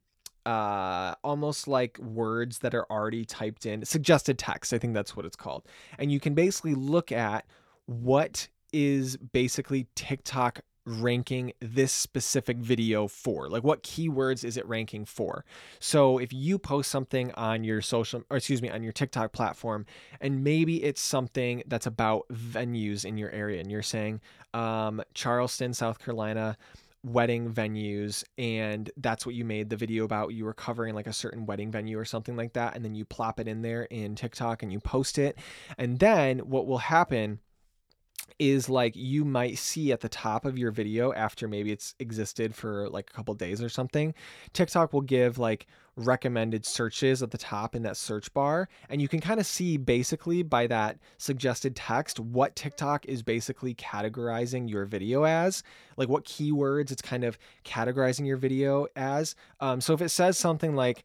uh almost like words that are already typed in suggested text i think that's what it's called and you can basically look at what is basically tiktok ranking this specific video for like what keywords is it ranking for so if you post something on your social or excuse me on your tiktok platform and maybe it's something that's about venues in your area and you're saying um charleston south carolina Wedding venues, and that's what you made the video about. You were covering like a certain wedding venue or something like that, and then you plop it in there in TikTok and you post it, and then what will happen. Is like you might see at the top of your video after maybe it's existed for like a couple days or something. TikTok will give like recommended searches at the top in that search bar, and you can kind of see basically by that suggested text what TikTok is basically categorizing your video as, like what keywords it's kind of categorizing your video as. Um, so if it says something like